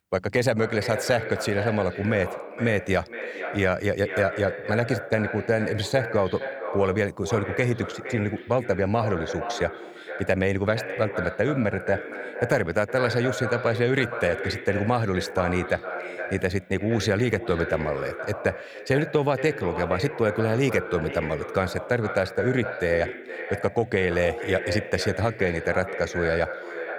vaikka kesämökille saat sähköt siinä samalla kuin meet. meet ja, ja, ja, ja, ja mä näkisin tämän, tämän esimerkiksi sähköauto-puolella vielä, kun se oli niin kehityksi, siinä oli niin valtavia mahdollisuuksia, mitä me ei niin kuin välttämättä ymmärretä. Ja tarvitaan tällaisia justin tapaisia yrittäjiä, jotka sitten niin kuin mahdollistaa niitä niitä sit niinku uusia liiketoimintamalleja. Että se ei nyt ole vain teknologia, vaan sitten tulee kyllä liiketoimintamallit kanssa. Että tarvitaan sitä yrittäjää, jotka kokeilee ja, ja, sitten sieltä hakee niitä ratkaisuja.